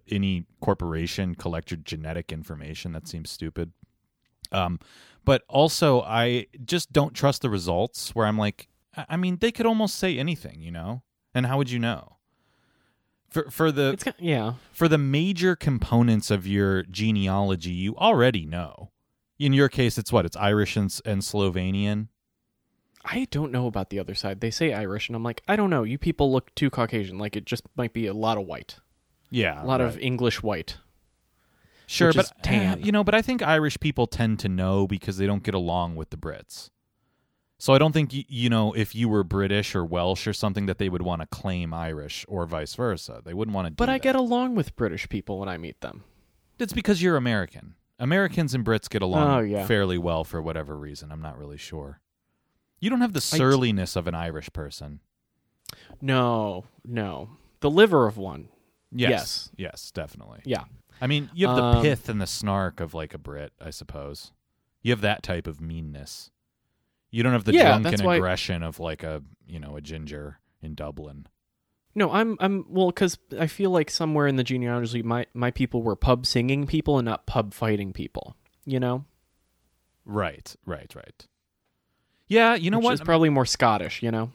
any corporation collect your genetic information. That seems stupid. Um, but also I just don't trust the results. Where I'm like, I mean, they could almost say anything, you know? And how would you know? For, for the it's kind of, yeah for the major components of your genealogy, you already know in your case, it's what it's Irish and and Slovenian, I don't know about the other side, they say Irish, and I'm like, I don't know, you people look too Caucasian, like it just might be a lot of white, yeah, a lot right. of English white, sure, but tan- you know, but I think Irish people tend to know because they don't get along with the Brits. So I don't think you know if you were British or Welsh or something that they would want to claim Irish or vice versa. They wouldn't want to do But I that. get along with British people when I meet them. It's because you're American. Americans and Brits get along oh, yeah. fairly well for whatever reason I'm not really sure. You don't have the surliness t- of an Irish person. No, no. The liver of one. Yes. Yes, yes definitely. Yeah. I mean, you have the um, pith and the snark of like a Brit, I suppose. You have that type of meanness. You don't have the yeah, drunken aggression of like a you know a ginger in Dublin. No, I'm I'm well because I feel like somewhere in the genealogy my my people were pub singing people and not pub fighting people. You know. Right, right, right. Yeah, you know Which what? Is probably more Scottish. You know,